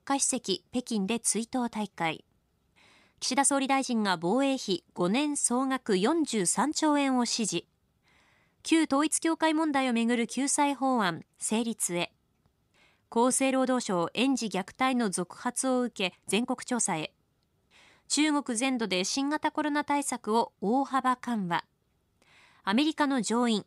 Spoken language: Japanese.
家主席、北京で追悼大会。岸田総理大臣が防衛費5年総額43兆円を支持旧統一協会問題をめぐる救済法案、成立へ。厚生労働省、園児虐待の続発を受け、全国調査へ。中国全土で新型コロナ対策を大幅緩和。アメリカの上院